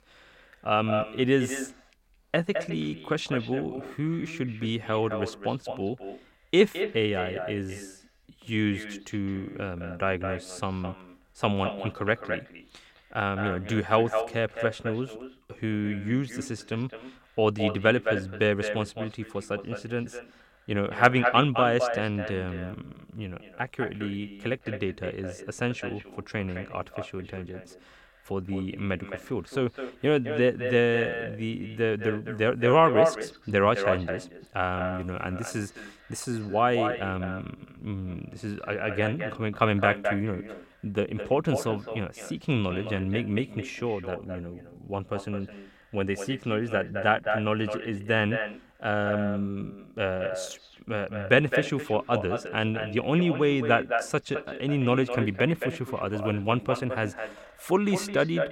um, it is ethically questionable who should be held responsible if ai is used to um, diagnose some someone incorrectly um, you know do healthcare professionals who use the system or the developers bear responsibility for such incidents you know having unbiased and um, you know accurately collected data is essential for training artificial intelligence for the medical field so you know the the, the, the, the, the there, there are risks there are challenges um, you know and this is this is why um, this is again coming coming back to you know, the importance of you know seeking knowledge and make, making sure that you know one person when they seek knowledge that that knowledge is then um, uh, uh, beneficial for others, and the only way that such a, any knowledge can be beneficial for others when one person has fully studied